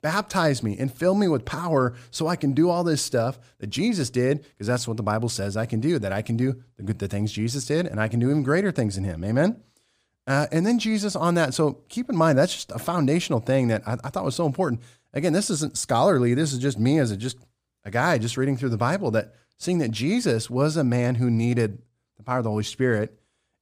Baptize me and fill me with power, so I can do all this stuff that Jesus did, because that's what the Bible says I can do. That I can do the, good, the things Jesus did, and I can do even greater things in Him. Amen. Uh, and then Jesus on that. So keep in mind, that's just a foundational thing that I, I thought was so important. Again, this isn't scholarly. This is just me as a just a guy just reading through the Bible, that seeing that Jesus was a man who needed the power of the Holy Spirit,